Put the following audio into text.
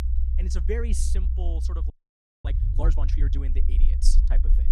And it's a very simple sort of like Lars von Trier doing the idiots type of